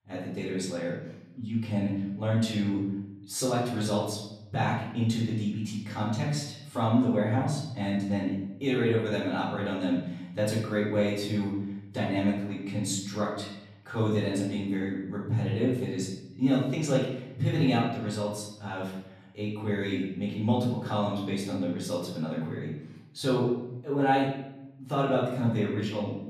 at the database layer you can learn to select results Back into the DBT context from the warehouse and then iterate over them and operate on them. That's a great way to dynamically construct code that ends up being very repetitive. That is, you know, things like pivoting out the results of a query, making multiple columns based on the results of another query. So when I thought about the kind of the original